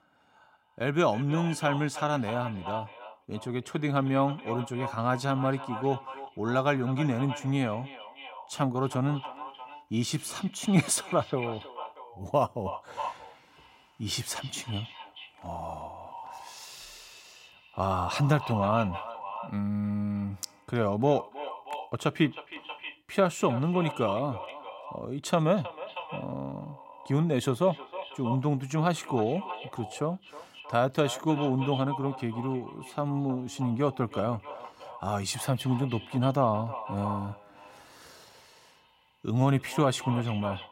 엘베 없는 삶을 살아내야 합니다 왼쪽에 초딩 한명 오른쪽에 강아지 한 마리 끼고 올라갈 용기 내는 중이에요 참고로 저는 23층에 살아요 와우 23층요? 어. 아, 한달 동안 음, 그래요. 뭐 어차피 피할 수 없는 거니까. 어, 이참에 어, 기운 내셔서 좀 운동도 좀 하시고 그렇죠. 다이어트 하시고 뭐 운동하는 그런 계기로 삼으시는 게 어떨까요? 아, 23층은 좀 높긴 하다. 에. 응원이 필요하시군요, 정말.